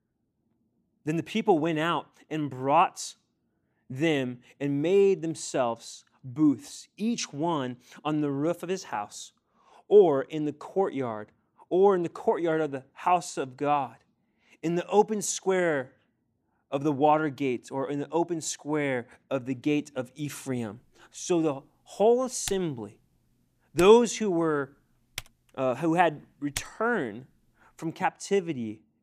then the people went out and brought them and made themselves. Booths, each one on the roof of his house, or in the courtyard, or in the courtyard of the house of God, in the open square of the water gates, or in the open square of the gate of Ephraim. So the whole assembly, those who were uh, who had returned from captivity,